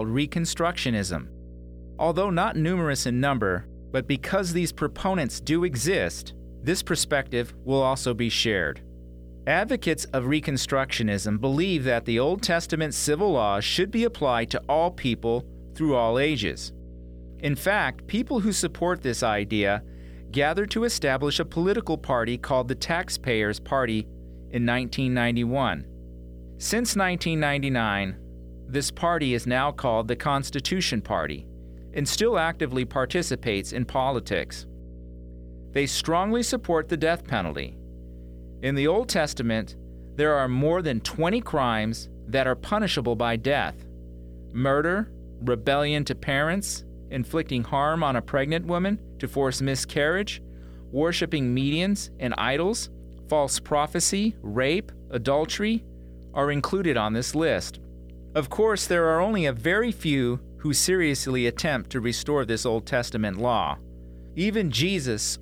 Reconstructionism. Although not numerous in number, but because these proponents do exist, this perspective will also be shared. Advocates of Reconstructionism believe that the Old Testament civil law should be applied to all people through all ages. In fact, people who support this idea gathered to establish a political party called the Taxpayers' Party in 1991. Since 1999, this party is now called the Constitution Party and still actively participates in politics. They strongly support the death penalty. In the Old Testament, there are more than twenty crimes that are punishable by death murder, rebellion to parents, inflicting harm on a pregnant woman to force miscarriage, worshiping medians and idols, false prophecy, rape, adultery are included on this list. Of course, there are only a very few who seriously attempt to restore this Old Testament law. Even Jesus